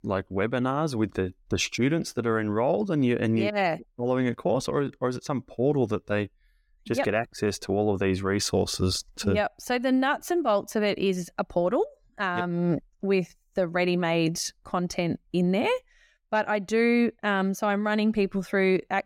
like webinars with the, the students that are enrolled and you and you yeah. following a course, or or is it some portal that they just yep. get access to all of these resources? To- yep. So the nuts and bolts of it is a portal um, yep. with the ready made content in there. But I do. Um, so I'm running people through